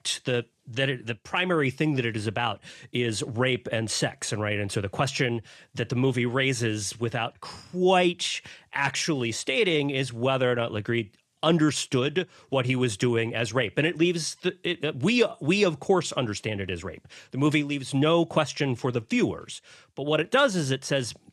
the that it, the primary thing that it is about is rape and sex and right. And so the question that the movie raises, without quite actually stating, is whether or not Legree understood what he was doing as rape. And it leaves the it, it, we we of course understand it as rape. The movie leaves no question for the viewers. But what it does is it says.